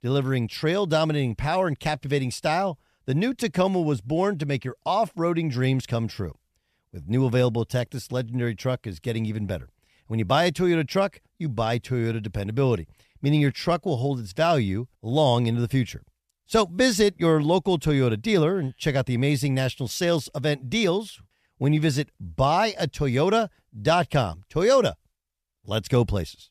delivering trail dominating power and captivating style. The new Tacoma was born to make your off roading dreams come true. With new available tech, this legendary truck is getting even better. When you buy a Toyota truck, you buy Toyota dependability, meaning your truck will hold its value long into the future. So visit your local Toyota dealer and check out the amazing national sales event deals when you visit buyatoyota.com. Toyota, let's go places.